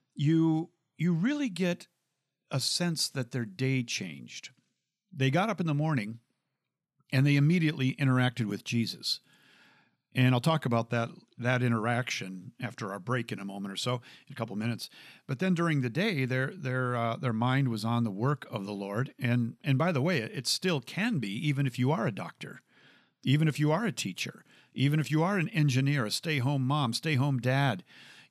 you you really get a sense that their day changed they got up in the morning and they immediately interacted with jesus and i'll talk about that that interaction after our break in a moment or so in a couple minutes but then during the day their their uh, their mind was on the work of the lord and and by the way it still can be even if you are a doctor even if you are a teacher even if you are an engineer a stay home mom stay home dad